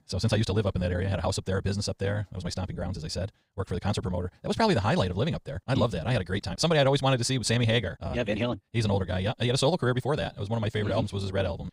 so since i used to live up in that area i had a house up there a business up there that was my stomping grounds as i said worked for the concert promoter that was probably the highlight of living up there i mm. love that i had a great time somebody i'd always wanted to see was sammy hagar uh, yeah van halen he's an older guy yeah he had a solo career before that it was one of my favorite mm-hmm. albums was his red album